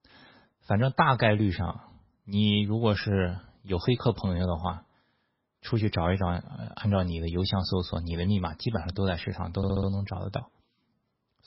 反正大概率上，你如果是有黑客朋友的话，出去找一找，按照你的邮箱搜索，你的密码基本上都在市场都能找得到。